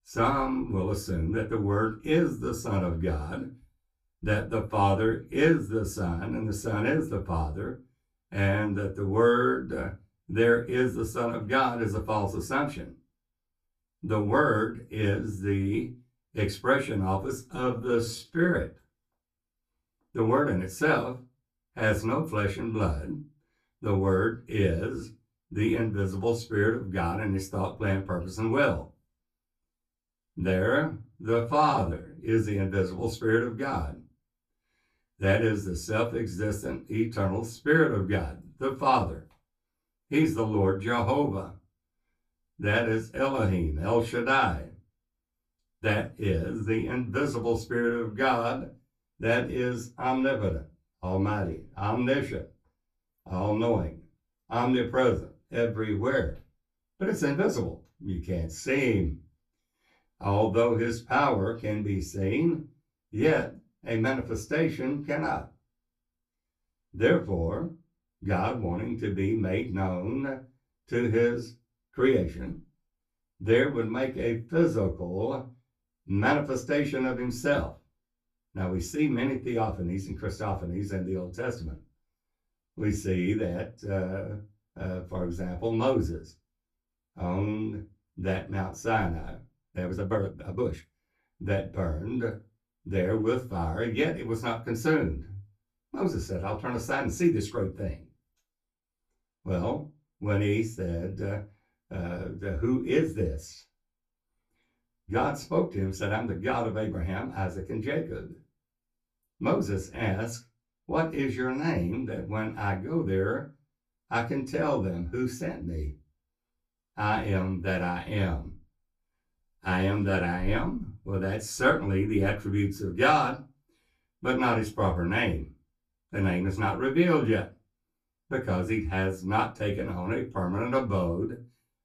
some will assume that the word is the son of god, that the father is the son and the son is the father, and that the word, uh, there is the Son of God, is a false assumption. The Word is the expression office of the Spirit. The Word in itself has no flesh and blood. The Word is the invisible Spirit of God and His thought, plan, purpose, and will. There, the Father is the invisible Spirit of God. That is the self existent, eternal Spirit of God, the Father. He's the Lord Jehovah. That is Elohim, El Shaddai. That is the invisible Spirit of God. That is omnipotent, almighty, omniscient, all knowing, omnipresent, everywhere. But it's invisible. You can't see him. Although his power can be seen, yet a manifestation cannot. Therefore, God wanting to be made known to his creation, there would make a physical manifestation of himself. Now we see many theophanies and Christophanies in the Old Testament. We see that, uh, uh, for example, Moses on that Mount Sinai, there was a, bur- a bush that burned there with fire, yet it was not consumed. Moses said, I'll turn aside and see this great thing. Well, when he said, uh, uh, Who is this? God spoke to him, said, I'm the God of Abraham, Isaac, and Jacob. Moses asked, What is your name that when I go there, I can tell them who sent me? I am that I am. I am that I am? Well, that's certainly the attributes of God, but not his proper name. The name is not revealed yet because he has not taken on a permanent abode,